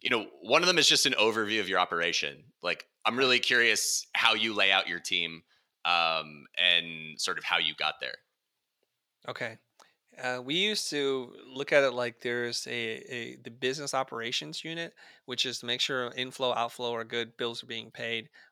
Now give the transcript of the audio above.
you know, one of them is just an overview of your operation. Like, I'm really curious how you lay out your team um, and sort of how you got there. Okay. Uh, we used to look at it like there's a, a, the business operations unit, which is to make sure inflow, outflow are good, bills are being paid,